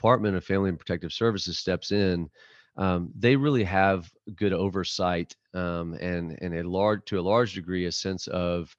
of Family and Protective Services steps in, um, they really have good oversight um, and and a large to a large degree a sense of